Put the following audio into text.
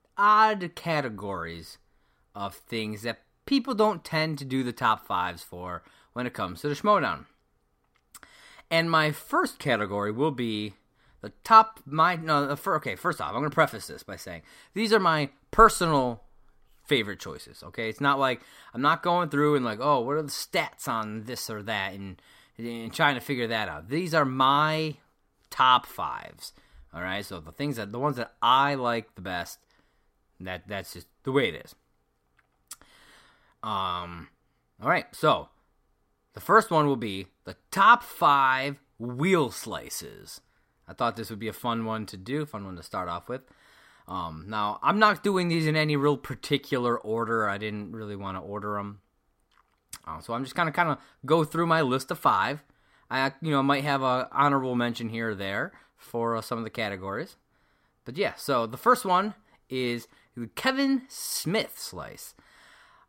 odd categories of things that people don't tend to do the top fives for when it comes to the schmodown. And my first category will be the top. my No, the, okay, first off, I'm going to preface this by saying these are my personal favorite choices, okay? It's not like I'm not going through and like, oh, what are the stats on this or that and, and trying to figure that out. These are my top fives all right so the things that the ones that i like the best that that's just the way it is um all right so the first one will be the top five wheel slices i thought this would be a fun one to do fun one to start off with um now i'm not doing these in any real particular order i didn't really want to order them uh, so i'm just going to kind of go through my list of five I, you know, might have a honorable mention here or there for uh, some of the categories. But yeah, so the first one is The Kevin Smith Slice.